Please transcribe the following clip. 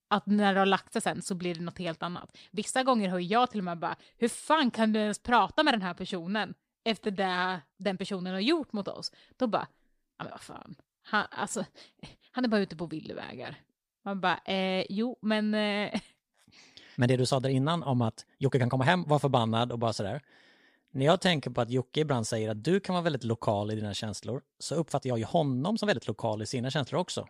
att när det har lagt sig sen så blir det något helt annat. Vissa gånger hör jag till och med bara, hur fan kan du ens prata med den här personen efter det den personen har gjort mot oss? Då bara, ja men vad fan, han, alltså, han är bara ute på villvägar. Man bara, eh, jo men... Eh. Men det du sa där innan om att Jocke kan komma hem, vara förbannad och bara sådär. När jag tänker på att Jocke ibland säger att du kan vara väldigt lokal i dina känslor så uppfattar jag ju honom som väldigt lokal i sina känslor också.